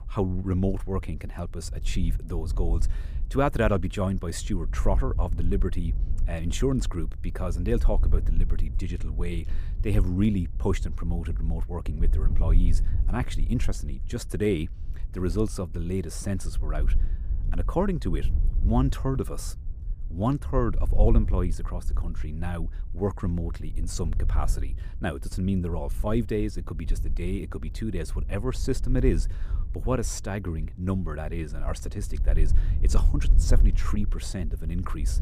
how remote working can help us achieve those goals. To add to that, I'll be joined by Stuart Trotter of the Liberty. Uh, insurance group because, and they'll talk about the Liberty Digital Way. They have really pushed and promoted remote working with their employees. And actually, interestingly, just today, the results of the latest census were out. And according to it, one third of us, one third of all employees across the country now work remotely in some capacity. Now, it doesn't mean they're all five days, it could be just a day, it could be two days, whatever system it is. But what a staggering number that is, and our statistic that is. It's 173% of an increase